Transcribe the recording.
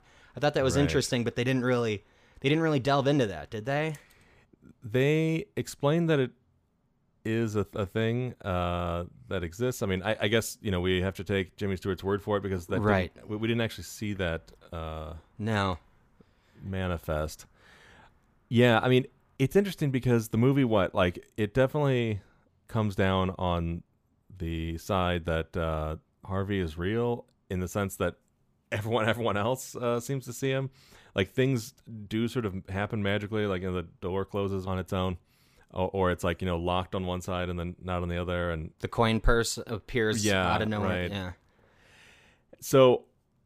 I thought that was right. interesting, but they didn't really they didn't really delve into that, did they? They explained that it is a, a thing uh that exists I mean i I guess you know we have to take Jimmy Stewart's word for it because that right didn't, we, we didn't actually see that uh now manifest, yeah, I mean it's interesting because the movie what like it definitely comes down on the side that uh, Harvey is real. In the sense that everyone, everyone else uh, seems to see him, like things do sort of happen magically, like you know, the door closes on its own, or, or it's like you know locked on one side and then not on the other, and the coin purse appears yeah, out of nowhere. Right. Yeah. So,